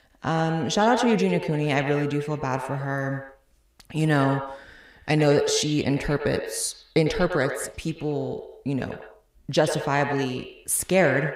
Um, shout out to Eugenia Cooney. I really do feel bad for her. You know, I know that she interprets interprets people, you know, justifiably scared